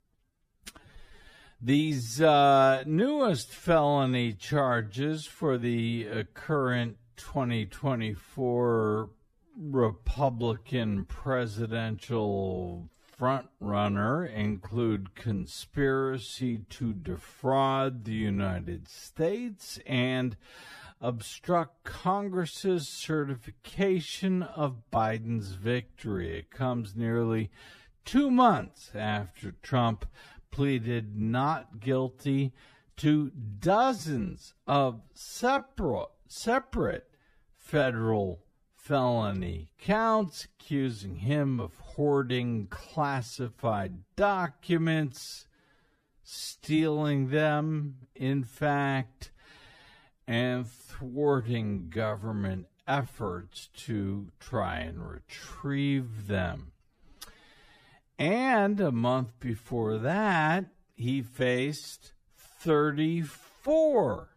These uh, newest felony charges for the current 2024 Republican presidential frontrunner include conspiracy to defraud the United States and obstruct Congress's certification of Biden's victory. It comes nearly two months after Trump pleaded not guilty to dozens of separa- separate federal felony counts, accusing him of hoarding classified documents, stealing them, in fact. And thwarting government efforts to try and retrieve them. And a month before that, he faced 34